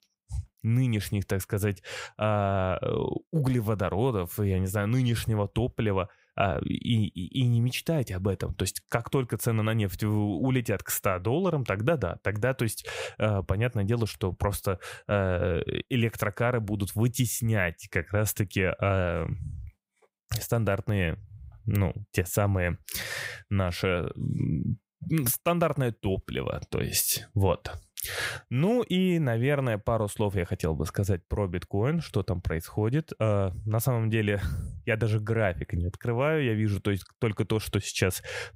Нынешних, так сказать, углеводородов Я не знаю, нынешнего топлива и, и, и не мечтайте об этом То есть, как только цены на нефть улетят к 100 долларам Тогда да, тогда, то есть, понятное дело Что просто электрокары будут вытеснять Как раз-таки стандартные, ну, те самые наши Стандартное топливо, то есть, вот ну и, наверное, пару слов я хотел бы сказать про биткоин, что там происходит. На самом деле, я даже графика не открываю. Я вижу то есть, только то, что сейчас